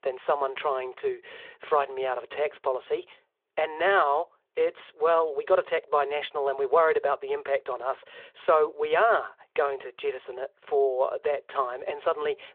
than someone trying to frighten me out of a tax policy. And now, it's well, we got attacked by national and we're worried about the impact on us, so we are going to jettison it for that time. And suddenly,